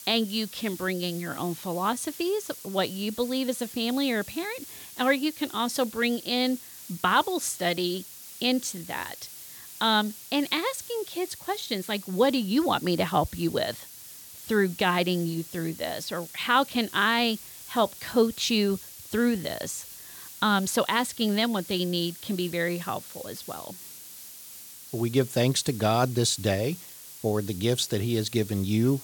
And you can bring in your own philosophies, what you believe as a family or a parent, or you can also bring in Bible study into that. Um, and asking kids questions like, what do you want me to help you with through guiding you through this? Or how can I help coach you through this? Um, so asking them what they need can be very helpful as well. We give thanks to God this day for the gifts that He has given you,